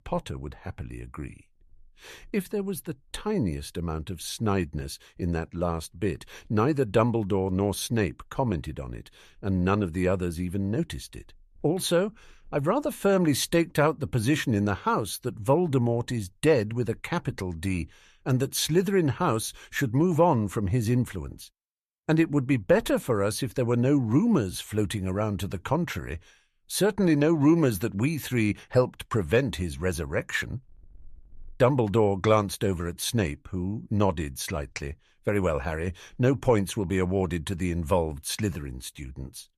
Potter would happily agree. If there was the tiniest amount of snideness in that last bit, neither Dumbledore nor Snape commented on it, and none of the others even noticed it. Also, I've rather firmly staked out the position in the House that Voldemort is dead with a capital D, and that Slytherin House should move on from his influence. And it would be better for us if there were no rumours floating around to the contrary, certainly no rumours that we three helped prevent his resurrection. Dumbledore glanced over at Snape, who nodded slightly. Very well, Harry, no points will be awarded to the involved Slytherin students.